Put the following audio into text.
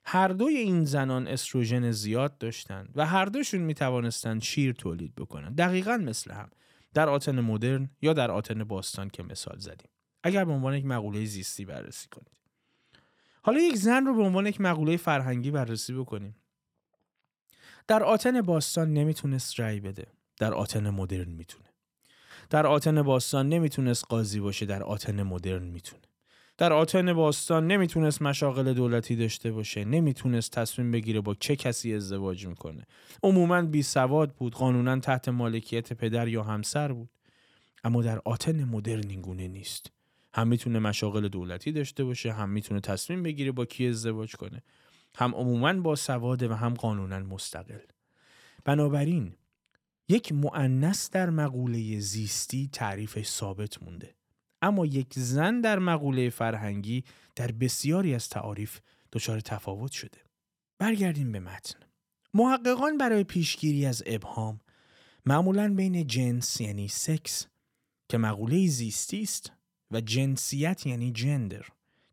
هر دوی این زنان استروژن زیاد داشتن و هر دوشون می توانستن شیر تولید بکنن. دقیقا مثل هم در آتن مدرن یا در آتن باستان که مثال زدیم. اگر به عنوان یک مقوله زیستی بررسی کنید. حالا یک زن رو به عنوان یک مقوله فرهنگی بررسی بکنیم. در آتن باستان نمیتونست رأی بده در آتن مدرن میتونه در آتن باستان نمیتونست قاضی باشه در آتن مدرن میتونه در آتن باستان نمیتونست مشاغل دولتی داشته باشه نمیتونست تصمیم بگیره با چه کسی ازدواج میکنه عموما بی سواد بود قانونا تحت مالکیت پدر یا همسر بود اما در آتن مدرن اینگونه نیست هم میتونه مشاغل دولتی داشته باشه هم میتونه تصمیم بگیره با کی ازدواج کنه هم عموماً با سواد و هم قانونا مستقل بنابراین یک مؤنث در مقوله زیستی تعریف ثابت مونده اما یک زن در مقوله فرهنگی در بسیاری از تعاریف دچار تفاوت شده برگردیم به متن محققان برای پیشگیری از ابهام معمولا بین جنس یعنی سکس که مقوله زیستی است و جنسیت یعنی جندر